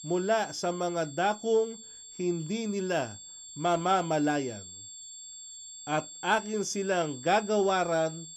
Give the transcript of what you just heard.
mula sa mga dakong hindi nila mamamalayan. At akin silang gagawaran